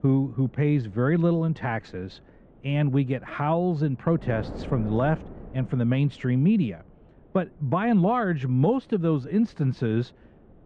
who, who pays very little in taxes, and we get howls and protests from the left and from the mainstream media. But by and large, most of those instances,